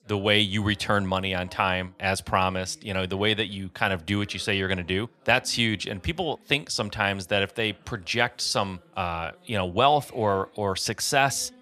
the way you return money on time as promised. You know the way that you kind of do what you say you're going to do. That's huge. And people think sometimes that if they produce Inject some, uh, you know, wealth or or success,